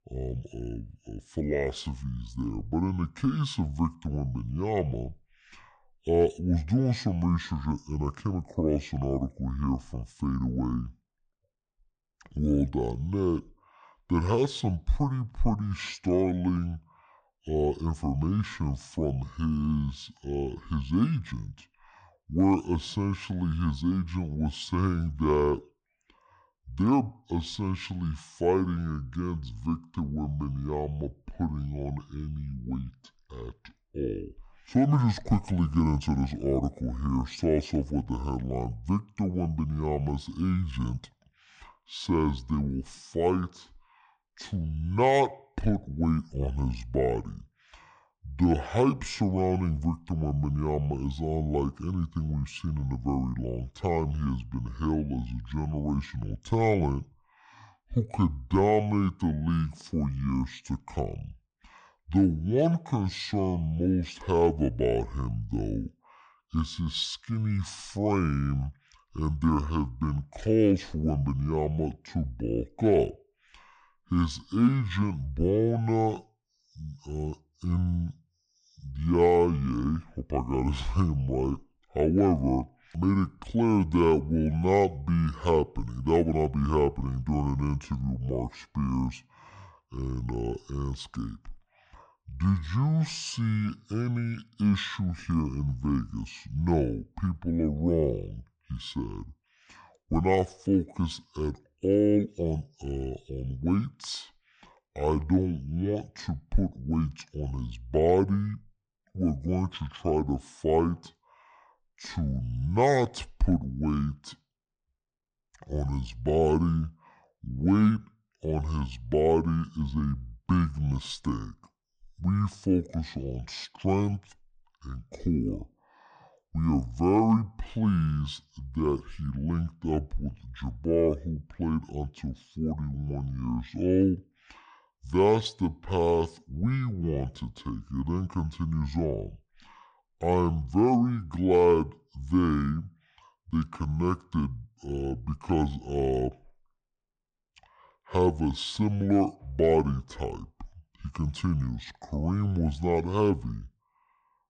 um, of, of philosophies there but in the case of victor mwbinyama I uh, was doing some research and i came across an article here from FadeAwayWorld.net that has some pretty pretty startling uh, information from his uh, his agent where essentially his agent was saying that they're essentially fighting against Victor Wembanyama putting on any weight at all. So let me just quickly get into this article here. Starts off with the headline Victor Wembanyama's agent says they will fight to not put weight on his body. The hype surrounding Victor Wembanyama is unlike anything we've seen in a very long time. He has been hailed as a generational talent who could dominate the league for years to come. The one concern most have about him though is his skinny frame and there have been calls for Wembanyama to bulk up. His agent, Bona uh, Indiaye, hope I got his name right, however, made it clear that will not be happening. That will not be happening during an interview with Mark Spears and uh, Anscape. Did you see any issue here in Vegas? No, people are wrong, he said. We're not focused at all on, uh, on weights. I don't want to put weights on his body. We're going to try to fight to not put weight on his body. Weight on his body is a big mistake. We focus on strength and core. We are very pleased that he linked up with Jabbar, who played until forty-one years old. That's the path we want to take. It then continues on. I am very glad they they connected uh, because uh have a similar body type. He continues. Kareem was not heavy.